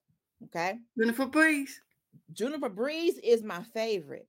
Okay. Juniper Breeze. Juniper Breeze is my favorite.